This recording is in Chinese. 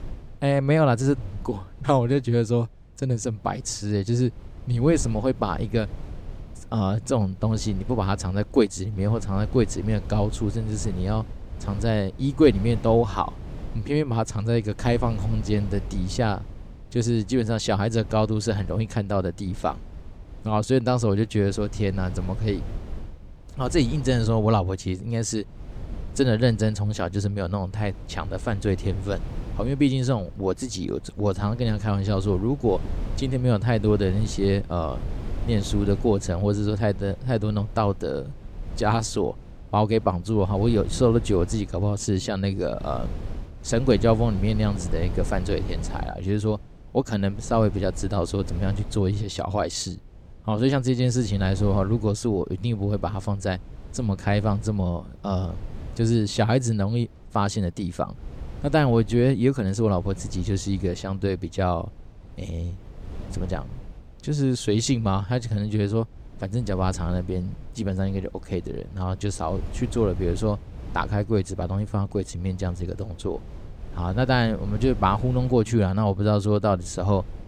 ：“哎，没有啦，这是果。”然后我就觉得说，真的是很白痴哎，就是你为什么会把一个啊、呃、这种东西，你不把它藏在柜子里面，或藏在柜子里面的高处，甚至是你要藏在衣柜里面都好，你偏偏把它藏在一个开放空间的底下，就是基本上小孩子的高度是很容易看到的地方。然、啊、后所以当时我就觉得说：“天哪，怎么可以？”好、哦，这里印证的说，我老婆其实应该是真的认真，从小就是没有那种太强的犯罪天分。好，因为毕竟这种我自己有，我常常跟人家开玩笑说，如果今天没有太多的那些呃念书的过程，或者说太多太多那种道德枷锁把我给绑住的话，我有时候都觉得我自己搞不好是像那个呃神鬼交锋里面那样子的一个犯罪天才啊，就是说我可能稍微比较知道说怎么样去做一些小坏事。好，所以像这件事情来说，哈，如果是我，一定不会把它放在这么开放、这么呃，就是小孩子容易发现的地方。那当然，我觉得也有可能是我老婆自己就是一个相对比较，哎、欸，怎么讲，就是随性嘛。她就可能觉得说，反正脚把它那边，基本上应该就 OK 的人，然后就少去做了，比如说打开柜子，把东西放到柜子里面这样子一个动作。好，那当然我们就把它糊弄过去了。那我不知道说到的时候。